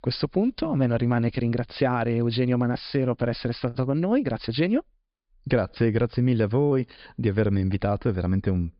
A questo punto a me non rimane che ringraziare Eugenio Manassero per essere stato con noi, grazie Eugenio. Grazie, grazie mille a voi di avermi invitato, è veramente un